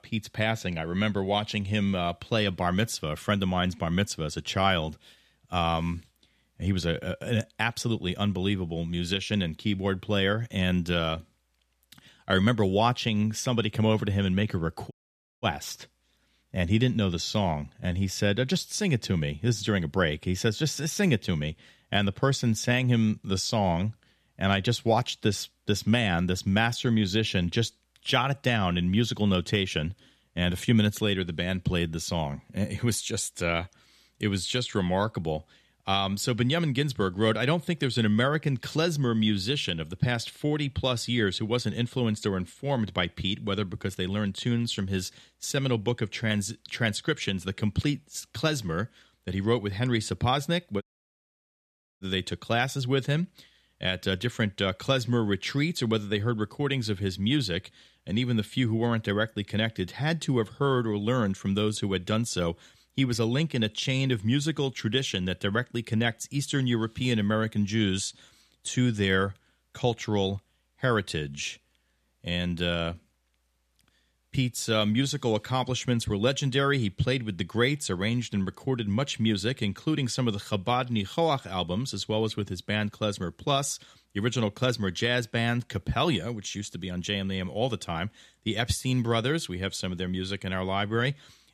Pete's passing. I remember watching him uh, play a bar mitzvah, a friend of mine's bar mitzvah as a child. Um, he was a, a, an absolutely unbelievable musician and keyboard player. And uh, I remember watching somebody come over to him and make a request, and he didn't know the song. And he said, oh, "Just sing it to me." This is during a break. He says, "Just sing it to me." And the person sang him the song, and I just watched this. This man, this master musician, just jotted down in musical notation, and a few minutes later, the band played the song. It was just, uh, it was just remarkable. Um, so, Benjamin Ginsberg wrote, "I don't think there's an American klezmer musician of the past forty plus years who wasn't influenced or informed by Pete, whether because they learned tunes from his seminal book of trans- transcriptions, The Complete Klezmer, that he wrote with Henry Sapoznik, whether they took classes with him." At uh, different uh, Klezmer retreats, or whether they heard recordings of his music, and even the few who weren't directly connected had to have heard or learned from those who had done so. He was a link in a chain of musical tradition that directly connects Eastern European American Jews to their cultural heritage. And, uh,. Pete's uh, musical accomplishments were legendary. He played with the greats, arranged and recorded much music, including some of the Chabad Nichoach albums, as well as with his band Klezmer Plus, the original Klezmer Jazz Band, Capella, which used to be on JMAM all the time. The Epstein Brothers. We have some of their music in our library.